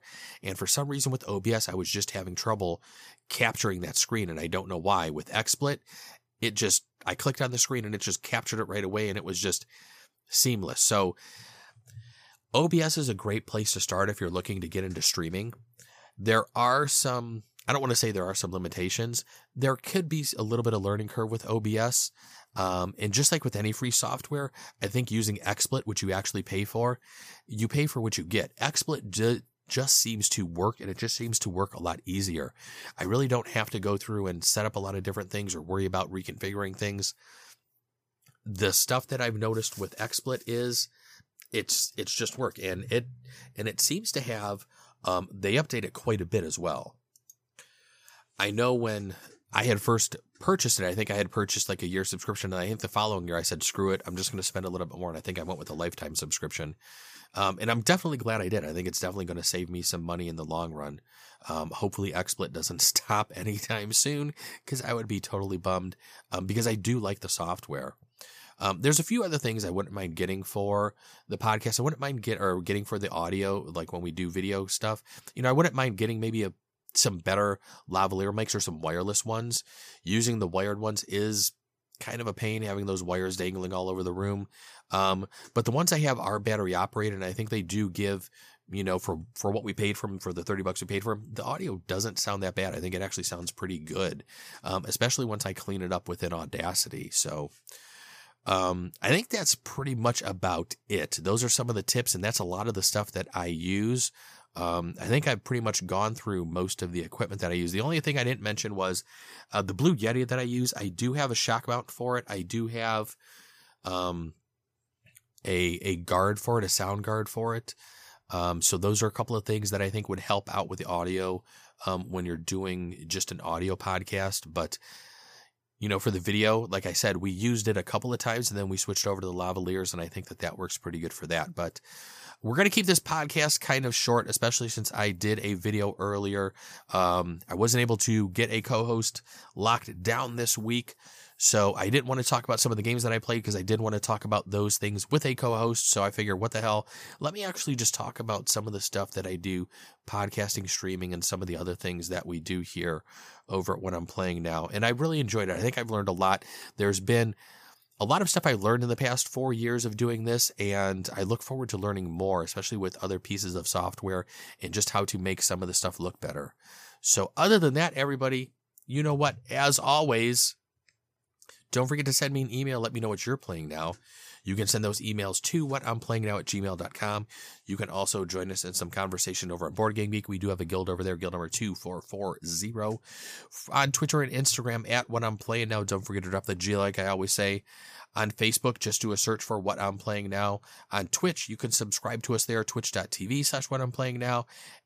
and for some reason with obs i was just having trouble capturing that screen and i don't know why with xsplit it just i clicked on the screen and it just captured it right away and it was just seamless so obs is a great place to start if you're looking to get into streaming there are some I don't want to say there are some limitations. There could be a little bit of learning curve with OBS. Um, and just like with any free software, I think using XSplit, which you actually pay for, you pay for what you get. XSplit ju- just seems to work and it just seems to work a lot easier. I really don't have to go through and set up a lot of different things or worry about reconfiguring things. The stuff that I've noticed with XSplit is it's, it's just work and it, and it seems to have, um, they update it quite a bit as well. I know when I had first purchased it. I think I had purchased like a year subscription, and I think the following year I said, "Screw it! I'm just going to spend a little bit more." And I think I went with a lifetime subscription, um, and I'm definitely glad I did. I think it's definitely going to save me some money in the long run. Um, hopefully, XSplit doesn't stop anytime soon because I would be totally bummed. Um, because I do like the software. Um, there's a few other things I wouldn't mind getting for the podcast. I wouldn't mind get or getting for the audio, like when we do video stuff. You know, I wouldn't mind getting maybe a some better lavalier mics or some wireless ones. Using the wired ones is kind of a pain having those wires dangling all over the room. Um, but the ones I have are battery operated and I think they do give, you know, for for what we paid for them for the 30 bucks we paid for them, the audio doesn't sound that bad. I think it actually sounds pretty good. Um, especially once I clean it up within audacity. So um I think that's pretty much about it. Those are some of the tips and that's a lot of the stuff that I use. Um, I think I've pretty much gone through most of the equipment that I use. The only thing I didn't mention was uh, the Blue Yeti that I use. I do have a shock mount for it. I do have um, a a guard for it, a sound guard for it. Um, so those are a couple of things that I think would help out with the audio um, when you're doing just an audio podcast. But you know, for the video, like I said, we used it a couple of times and then we switched over to the lavaliers, and I think that that works pretty good for that. But we're going to keep this podcast kind of short, especially since I did a video earlier. Um, I wasn't able to get a co host locked down this week. So I didn't want to talk about some of the games that I played because I did want to talk about those things with a co host. So I figured, what the hell? Let me actually just talk about some of the stuff that I do podcasting, streaming, and some of the other things that we do here over at what I'm playing now. And I really enjoyed it. I think I've learned a lot. There's been. A lot of stuff I learned in the past four years of doing this, and I look forward to learning more, especially with other pieces of software and just how to make some of the stuff look better. So, other than that, everybody, you know what? As always, don't forget to send me an email. Let me know what you're playing now. You can send those emails to what I'm playing now at gmail.com. You can also join us in some conversation over at Board Game Week. We do have a guild over there, guild number two four four zero. On Twitter and Instagram at what I'm playing now. Don't forget to drop the G like I always say. On Facebook, just do a search for what I'm playing now. On Twitch, you can subscribe to us there, twitch.tv/what I'm playing now.